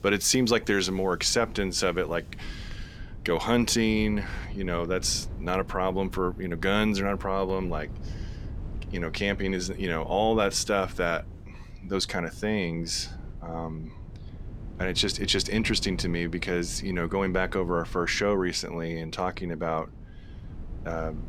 but it seems like there's a more acceptance of it like go hunting you know that's not a problem for you know guns are not a problem like you know camping is you know all that stuff that those kind of things um and it's just it's just interesting to me because you know going back over our first show recently and talking about